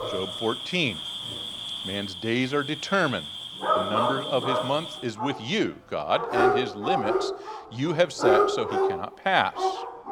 Job 14. Man's days are determined. The number of his month is with you, God, and his limits you have set so he cannot pass.